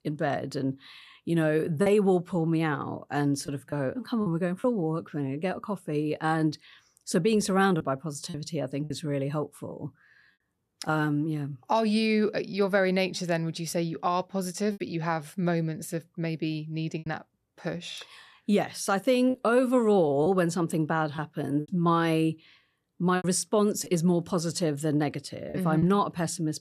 in bed and you know they will pull me out and sort of go oh, come on we're going for a walk we're going to get a coffee and so being surrounded by positivity i think is really helpful um, yeah. Are you your very nature? Then would you say you are positive, but you have moments of maybe needing that push? Yes, I think overall, when something bad happens, my my response is more positive than negative. Mm-hmm. I'm not a